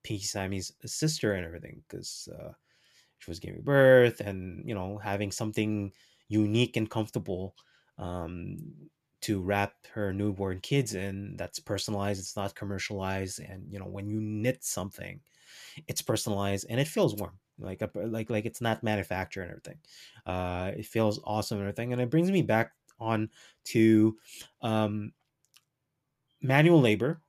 Pinky Sammy's sister and everything because uh, she was giving birth and you know having something unique and comfortable, um, to wrap her newborn kids in that's personalized, it's not commercialized, and you know when you knit something. It's personalized and it feels warm, like like like it's not manufactured and everything. Uh, it feels awesome and everything, and it brings me back on to um, manual labor.